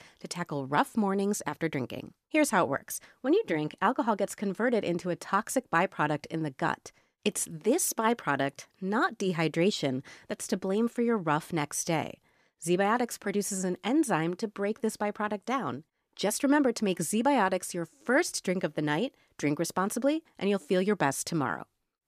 to tackle rough mornings after drinking. Here's how it works: When you drink, alcohol gets converted into a toxic byproduct in the gut. It's this byproduct, not dehydration, that's to blame for your rough next day. Zbiotics produces an enzyme to break this byproduct down. Just remember to make Zbiotics your first drink of the night. Drink responsibly, and you'll feel your best tomorrow.